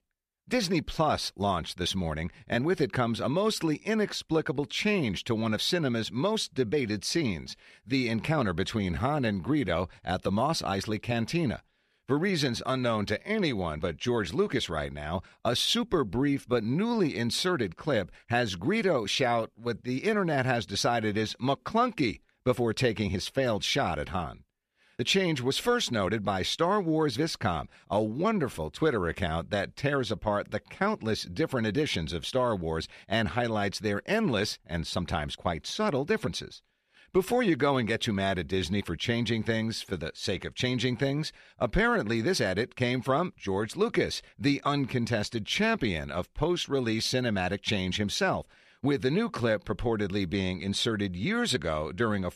Disney Plus launched this morning, and with it comes a mostly inexplicable change to one of cinema's most debated scenes, the encounter between Han and Greedo at the Moss Isley Cantina. For reasons unknown to anyone but George Lucas right now, a super brief but newly inserted clip has Greedo shout what the internet has decided is McClunky before taking his failed shot at Han. The change was first noted by Star Wars Viscom, a wonderful Twitter account that tears apart the countless different editions of Star Wars and highlights their endless and sometimes quite subtle differences. Before you go and get too mad at Disney for changing things for the sake of changing things, apparently this edit came from George Lucas, the uncontested champion of post release cinematic change himself, with the new clip purportedly being inserted years ago during a